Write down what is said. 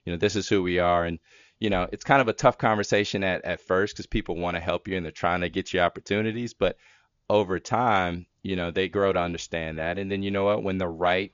you know, this is who we are. And, you know, it's kind of a tough conversation at at first because people want to help you and they're trying to get you opportunities. But over time, you know, they grow to understand that. And then you know what? When the right